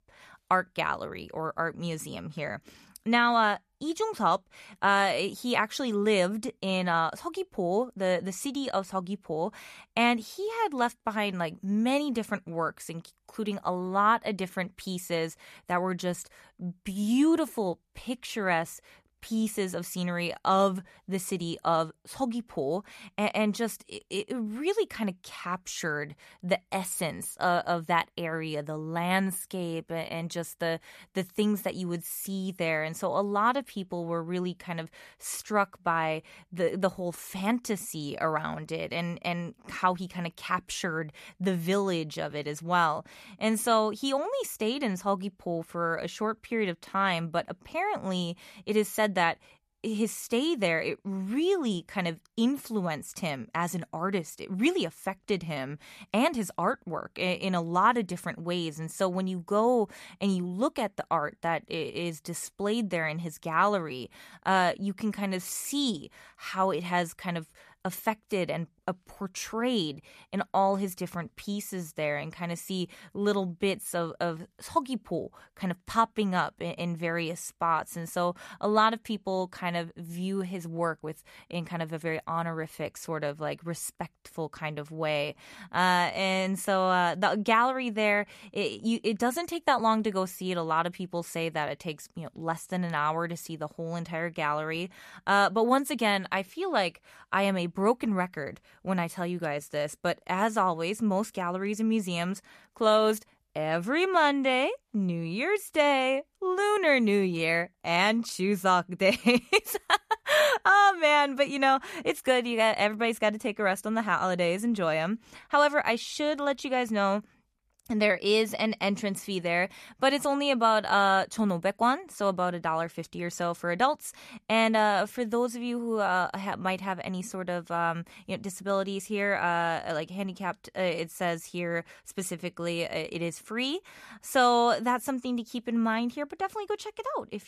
art gallery or art museum here. Now, Yi uh, jung uh he actually lived in Saegippo, uh, the, the city of Saegippo, and he had left behind like many different works, including a lot of different pieces that were just beautiful, picturesque pieces of scenery of the city of Soghipoor and just it really kind of captured the essence of, of that area the landscape and just the the things that you would see there and so a lot of people were really kind of struck by the, the whole fantasy around it and and how he kind of captured the village of it as well and so he only stayed in Soghipoor for a short period of time but apparently it is said that his stay there, it really kind of influenced him as an artist. It really affected him and his artwork in a lot of different ways. And so when you go and you look at the art that is displayed there in his gallery, uh, you can kind of see how it has kind of affected and portrayed in all his different pieces there and kind of see little bits of soggy of pool kind of popping up in various spots and so a lot of people kind of view his work with in kind of a very honorific sort of like respectful kind of way uh, and so uh, the gallery there it you, it doesn't take that long to go see it a lot of people say that it takes you know, less than an hour to see the whole entire gallery uh, but once again I feel like I am a Broken record when I tell you guys this, but as always, most galleries and museums closed every Monday, New Year's Day, Lunar New Year, and Chuseok days. oh man, but you know it's good. You got everybody's got to take a rest on the holidays, enjoy them. However, I should let you guys know. And there is an entrance fee there, but it's only about uh chonobekwan so about a dollar fifty or so for adults. And uh, for those of you who uh, ha- might have any sort of um, you know, disabilities here, uh, like handicapped, uh, it says here specifically it is free. So that's something to keep in mind here. But definitely go check it out if